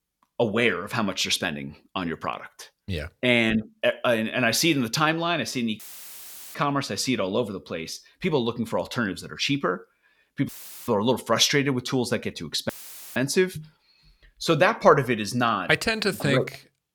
aware of how much they're spending on your product. Yeah. And, and and I see it in the timeline, I see it in e-commerce, I see it all over the place. People are looking for alternatives that are cheaper. People are a little frustrated with tools that get too expensive. So that part of it is not I tend to think